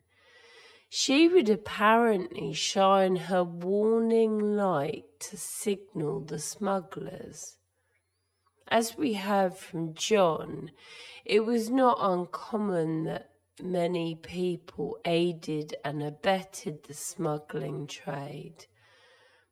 She would apparently shine her warning light to signal the smugglers. As we heard from John, it was not uncommon that many people aided and abetted the smuggling trade